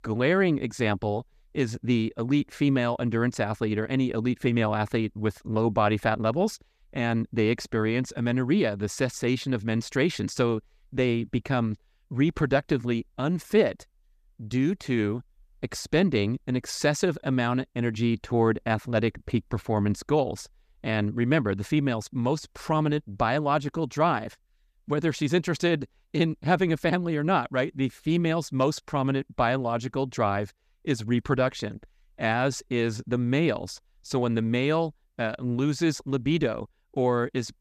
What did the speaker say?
glaring example is the elite female endurance athlete or any elite female athlete with low body fat levels, and they experience amenorrhea, the cessation of menstruation. So they become reproductively unfit due to expending an excessive amount of energy toward athletic peak performance goals. And remember, the female's most prominent biological drive, whether she's interested, in having a family or not, right? The female's most prominent biological drive is reproduction, as is the male's. So when the male uh, loses libido or is